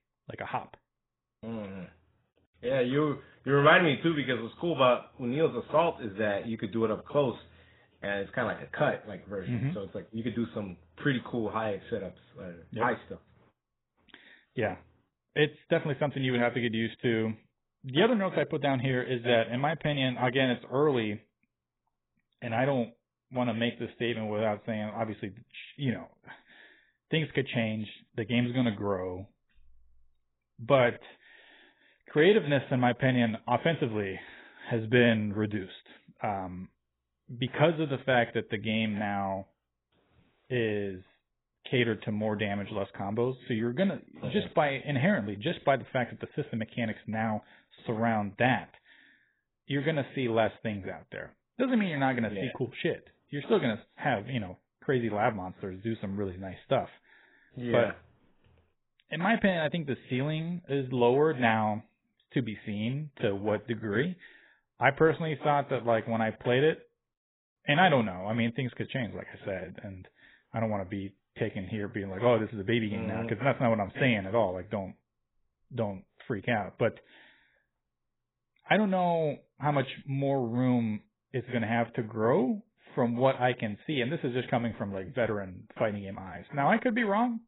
like a hop. Mm-hmm. Yeah, you you remind me too because what's cool about O'Neill's assault is that you could do it up close, and it's kind of like a cut like version. Mm-hmm. So it's like you could do some pretty cool high setups, or yep. high stuff. Yeah, it's definitely something you would have to get used to. The other notes I put down here is that, in my opinion, again, it's early, and I don't want to make this statement without saying obviously, you know, things could change. The game's going to grow, but. Creativeness, in my opinion, offensively has been reduced um, because of the fact that the game now is catered to more damage, less combos. So, you're going to uh-huh. just by inherently, just by the fact that the system mechanics now surround that, you're going to see less things out there. Doesn't mean you're not going to yeah. see cool shit. You're still going to have, you know, crazy lab monsters do some really nice stuff. Yeah. But in my opinion, I think the ceiling is lowered now to be seen to what degree i personally thought that like when i played it and i don't know i mean things could change like i said and i don't want to be taken here being like oh this is a baby game mm-hmm. now because that's not what i'm saying at all like don't don't freak out but i don't know how much more room it's gonna have to grow from what i can see and this is just coming from like veteran fighting game eyes now i could be wrong